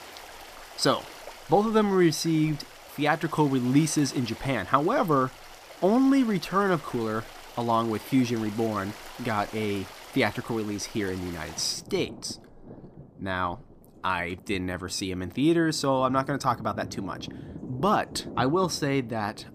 So, both of them received theatrical releases in Japan. However, only Return of Cooler, along with Fusion Reborn, got a theatrical release here in the United States. Now, I didn't ever see them in theaters, so I'm not going to talk about that too much. But, I will say that